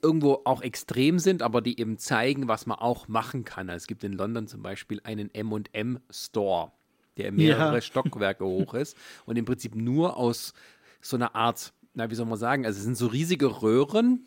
irgendwo auch extrem sind, aber die eben zeigen, was man auch machen kann. Es gibt in London zum Beispiel einen MM-Store, der mehrere ja. Stockwerke hoch ist und im Prinzip nur aus so einer Art, na wie soll man sagen, also es sind so riesige Röhren,